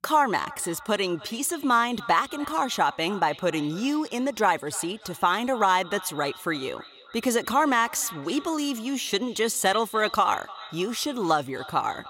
CarMax is putting peace of mind back in car shopping by putting you in the driver's seat to find a ride that's right for you. Because at CarMax, we believe you shouldn't just settle for a car, you should love your car.